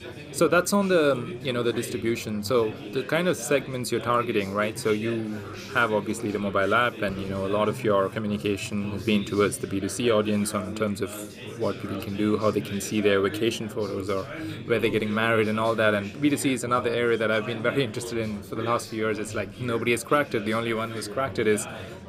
So that's on the you know the distribution. So the kind of segments you're targeting, right? So you have obviously the mobile app, and you know a lot of your communication has been towards the B two C audience in terms of what people can do, how they can see their vacation photos, or where they're getting married, and all that. And B two C is another area that I've been very interested in for the last few years. It's like nobody has cracked it. The only one who's cracked it is